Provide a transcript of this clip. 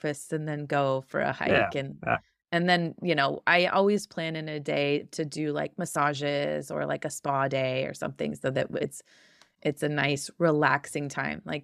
and then go for a hike. Yeah. And yeah. and then, you know, I always plan in a day to do like massages or like a spa day or something so that it's it's a nice relaxing time.